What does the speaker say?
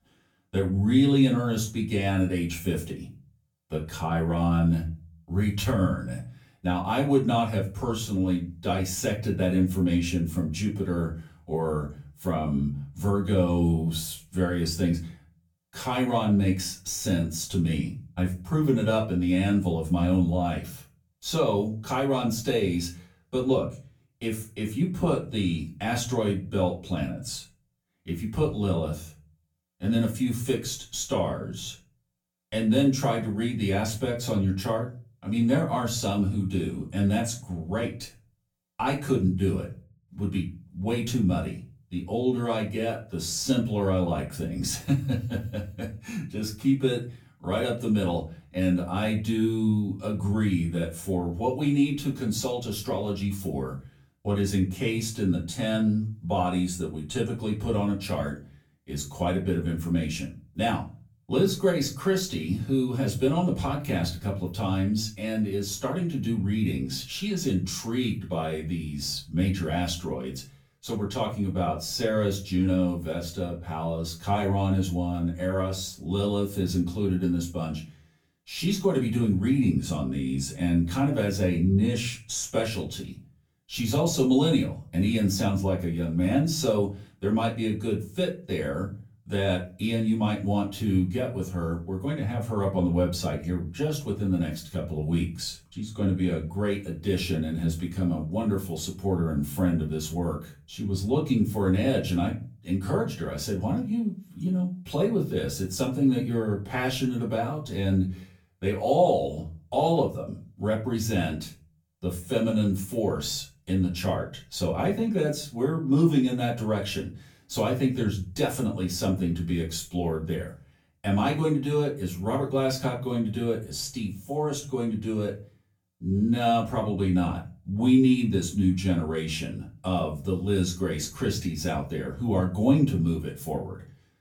That really in earnest began at age 50, the Chiron return. Now, I would not have personally dissected that information from Jupiter or from Virgo's various things. Chiron makes sense to me. I've proven it up in the anvil of my own life. So Chiron stays. But look, if, if you put the asteroid belt planets, if you put Lilith, and then a few fixed stars. and then try to read the aspects on your chart i mean there are some who do and that's great i couldn't do it it would be way too muddy the older i get the simpler i like things just keep it right up the middle and i do agree that for what we need to consult astrology for what is encased in the ten bodies that we typically put on a chart. Is quite a bit of information. Now, Liz Grace Christie, who has been on the podcast a couple of times and is starting to do readings, she is intrigued by these major asteroids. So we're talking about Ceres, Juno, Vesta, Pallas, Chiron is one, Eros, Lilith is included in this bunch. She's going to be doing readings on these and kind of as a niche specialty. She's also millennial and Ian sounds like a young man so there might be a good fit there that Ian you might want to get with her. We're going to have her up on the website here just within the next couple of weeks. She's going to be a great addition and has become a wonderful supporter and friend of this work. She was looking for an edge and I encouraged her. I said, "Why don't you, you know, play with this? It's something that you're passionate about and they all all of them represent the feminine force." In the chart. So I think that's, we're moving in that direction. So I think there's definitely something to be explored there. Am I going to do it? Is Robert Glasscock going to do it? Is Steve Forrest going to do it? No, probably not. We need this new generation of the Liz Grace Christie's out there who are going to move it forward.